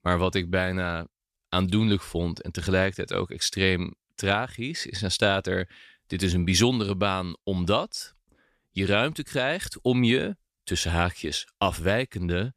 Maar wat ik bijna aandoenlijk vond en tegelijkertijd ook extreem tragisch, is dan staat er: dit is een bijzondere baan omdat. Je ruimte krijgt om je tussen haakjes afwijkende